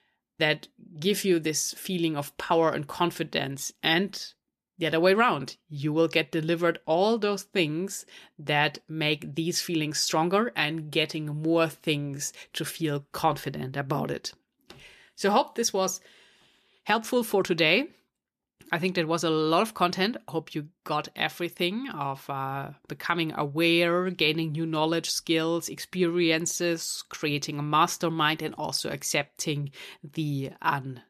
that give you this feeling of power and confidence and the other way around you will get delivered all those things that make these feelings stronger and getting more things to feel confident about it so I hope this was helpful for today. I think that was a lot of content. I hope you got everything of uh, becoming aware, gaining new knowledge, skills, experiences, creating a mastermind and also accepting the